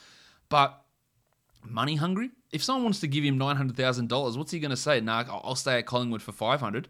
But money hungry? If someone wants to give him $900,000, what's he going to say, "Nah, I'll stay at Collingwood for